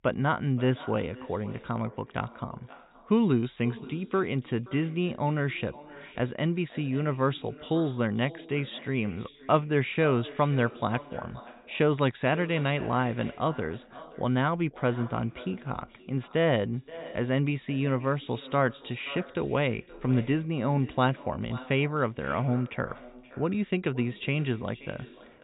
but not in this way, according to ComicBook.com. Hulu sinks deeper into Disney ownership as NBC Universal pulls their next-day streams of their shows from their platform. Shows like Saturday Night Live and others will now be present on Peacock instead as NBC Universal starts to shift away from the Disney-owned platform in favor of their home turf. What do you think of these changes like this?